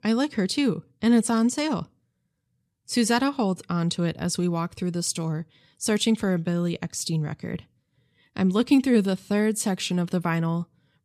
I like her too, and it's on sale. Suzetta holds on to it as we walk through the store, searching for a Billie Eckstein record. I'm looking through the third section of the vinyl